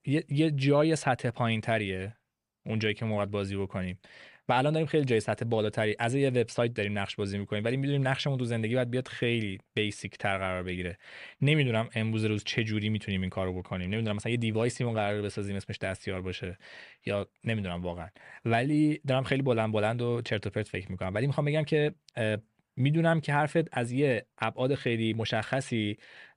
یه،, یه یه جای سطح پایینتریه اون جایی که مود بازی بکنیم و الان داریم خیلی جای سطح بالاتری از یه وبسایت داریم نقش بازی میکنیم ولی میدونیم نقشمون تو زندگی باید بیاد خیلی بیسیک تر قرار بگیره نمیدونم امروز روز چه جوری میتونیم این کارو بکنیم نمیدونم مثلا یه دیوایسی من قرار بسازیم اسمش دستیار باشه یا نمیدونم واقعا ولی دارم خیلی بلند بلند و چرت و پرت فکر میکنم ولی میخوام بگم که میدونم که حرفت از یه ابعاد خیلی مشخصی